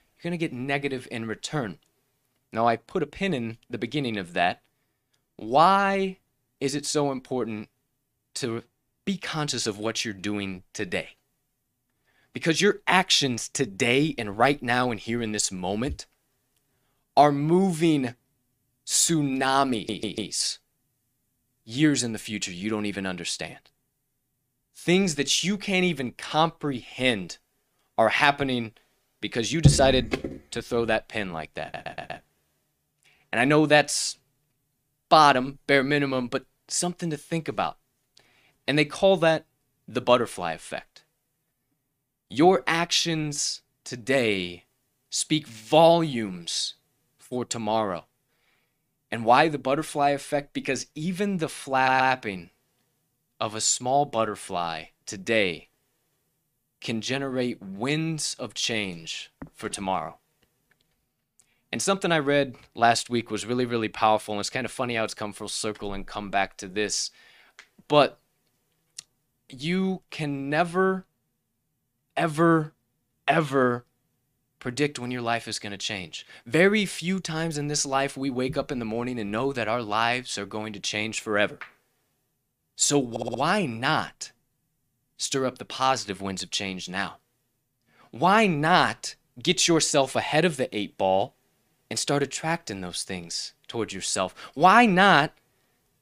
going to get negative in return now i put a pin in the beginning of that why is it so important to be conscious of what you're doing today because your actions today and right now and here in this moment are moving tsunamis years in the future you don't even understand things that you can't even comprehend are happening because you decided to throw that pen like that and i know that's bottom bare minimum but Something to think about. And they call that the butterfly effect. Your actions today speak volumes for tomorrow. And why the butterfly effect? Because even the flapping of a small butterfly today can generate winds of change for tomorrow. And something I read last week was really, really powerful. And it's kind of funny how it's come full circle and come back to this. But you can never, ever, ever predict when your life is going to change. Very few times in this life, we wake up in the morning and know that our lives are going to change forever. So why not stir up the positive winds of change now? Why not get yourself ahead of the eight ball? And start attracting those things towards yourself. Why not